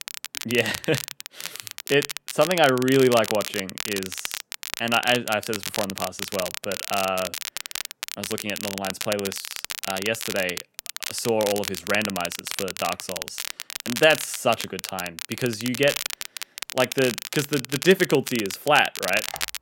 yeah it something i really like watching is and I, i've said this before in the past as well but uh i was looking at northern lion's playlist uh, yesterday i saw all of his randomizers for dark souls and that's such a good time because you get like the cuz the the difficulty is flat, right?